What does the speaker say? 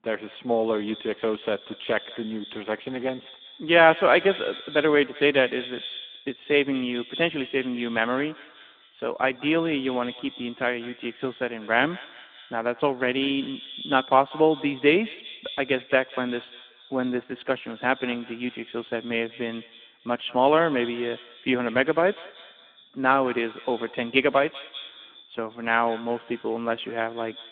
there's a smaller UTXO set to check the new transaction against. Yeah, so I guess a better way to say that is it's it's saving you potentially saving you memory. So ideally, you want to keep the entire UTXO set in RAM. Now that's already n- not possible these days. I guess back when this when this discussion was happening, the UTXO set may have been much smaller. Maybe. A, Few hundred megabytes. Now it is over ten gigabytes. So for now, most people, unless you have like